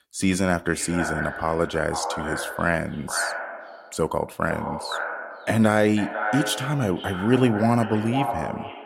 season after season apologize to his friends so-called friends and i each time i, I really want to believe him